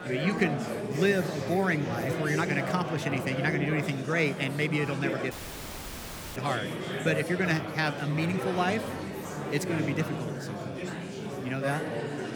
I mean, you can live a boring life where you're not gonna accomplish anything, you're not gonna do anything great, and maybe it'll never get hard. But if you're gonna have a meaningful life, it's gonna be difficult at some point. You know that?